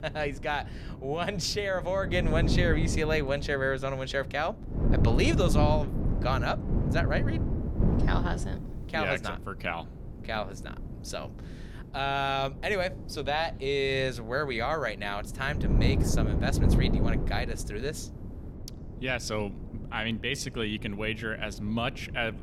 He's got one share of Oregon, one share of UCLA, one share of Arizona, one share of Cal. I believe those all have gone up. Is that right, Reed? Cal hasn't. Cal yeah, hasn't. For Cal. Cal has not. So, um, anyway, so that is where we are right now. It's time to make some investments. Reed, do you want to guide us through this? Yeah, so I mean, basically, you can wager as much of,